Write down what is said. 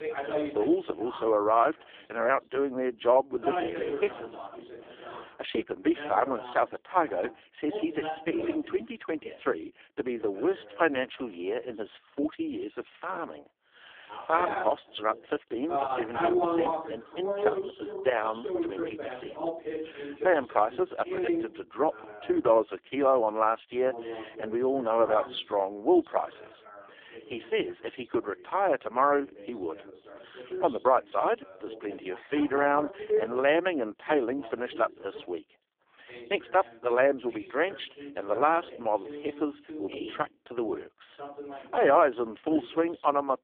bulls have also arrived and are out doing their job with the dairy heifers. a sheep and beef farmer in south otago says he's expecting 2023 to be the worst financial year in his forty years of farming farm costs are up fifteen to seventeen percent and income is down twenty percent. Lamb prices are predicted to drop two dollars a kilo on last year, and we all know about strong wool prices. He says if he could retire tomorrow, he would. On the bright side, there's plenty of feed around, and lambing and tailing finished up this week. Next up, the lambs will be drenched, and the last mob of heifers will be trucked to the works. A is in full swing on a